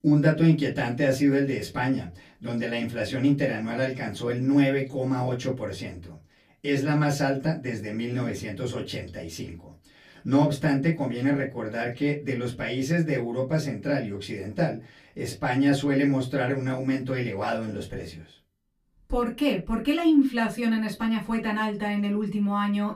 Un dato inquietante ha sido el de España, donde la inflación interanual alcanzó el 9,8% es la más alta desde 1985. No obstante, conviene recordar que, de los países de Europa Central y Occidental, España suele mostrar un aumento elevado en los precios. ¿Por qué? ¿Por qué la inflación en España fue tan alta en el último año